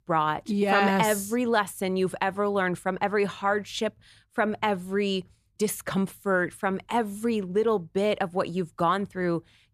brought, yes. from every lesson you've ever learned, from every hardship, from every discomfort, from every little bit of what you've gone through,